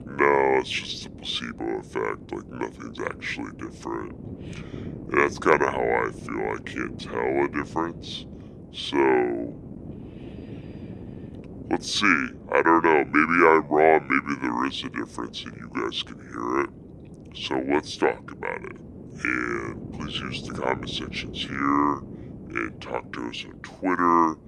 no, it's just the placebo effect, like nothing's actually different. And that's kind of how I feel. I can't tell a difference. So let's see. I don't know. Maybe I'm wrong. Maybe there is a difference and you guys can hear it. So let's talk about it. And please use the comment sections here and talk to us on Twitter.